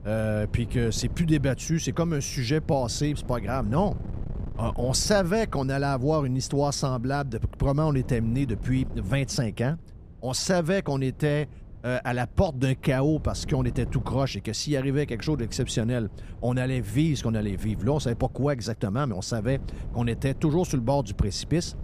puis que c'est plus débattu. C'est comme un sujet passé, ce pas grave. Non, on savait qu'on allait avoir une histoire semblable. Probablement, on était mené depuis 25 ans. On savait qu'on était à la porte d'un chaos parce qu'on était tout croche et que s'il arrivait quelque chose d'exceptionnel, on allait vivre ce qu'on allait vivre. Là, on ne savait pas quoi exactement, mais on savait qu'on était toujours sur le bord du précipice.